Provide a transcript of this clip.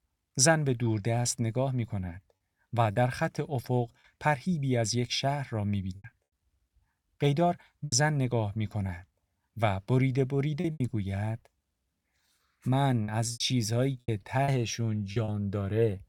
زن به دور دست نگاه میکند و در خط افق پرهیبی از یک شهر را میبیند قیدار به زن نگاه میکند و بریده بریده میگوید من از چیزهایی که تهشون جان داره